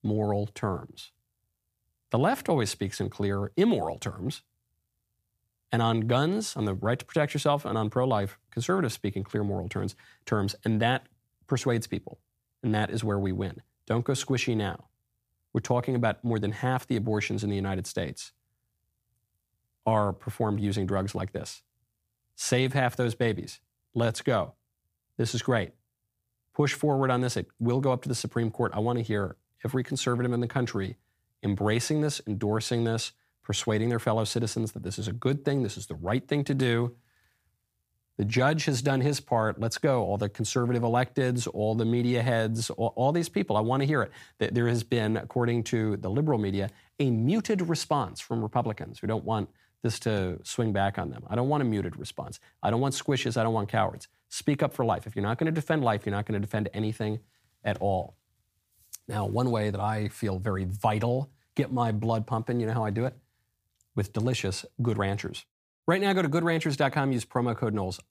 moral terms. The left always speaks in clear immoral terms. And on guns, on the right to protect yourself, and on pro life, conservatives speak in clear moral terms, terms. And that persuades people. And that is where we win. Don't go squishy now. We're talking about more than half the abortions in the United States are performed using drugs like this. Save half those babies. Let's go. This is great. Push forward on this. It will go up to the Supreme Court. I want to hear every conservative in the country embracing this, endorsing this, persuading their fellow citizens that this is a good thing, this is the right thing to do. The judge has done his part. Let's go. All the conservative electeds, all the media heads, all, all these people, I want to hear it. There has been, according to the liberal media, a muted response from Republicans. We don't want this to swing back on them. I don't want a muted response. I don't want squishes. I don't want cowards. Speak up for life. If you're not going to defend life, you're not going to defend anything at all. Now, one way that I feel very vital, get my blood pumping, you know how I do it? With delicious Good Ranchers. Right now, go to goodranchers.com, use promo code Knowles.